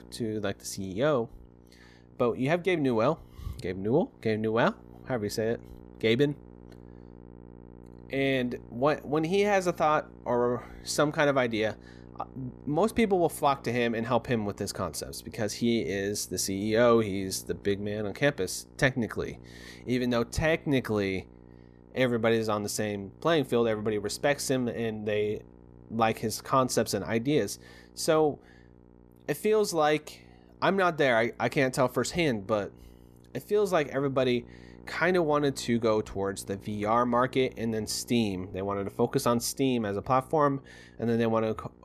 to like the ceo but you have gabe newell gabe newell gabe newell however you say it gaben and what when he has a thought or some kind of idea most people will flock to him and help him with his concepts because he is the ceo he's the big man on campus technically even though technically Everybody is on the same playing field. Everybody respects him and they like his concepts and ideas. So it feels like I'm not there. I, I can't tell firsthand, but it feels like everybody kind of wanted to go towards the VR market and then Steam. They wanted to focus on Steam as a platform, and then they wanted to co-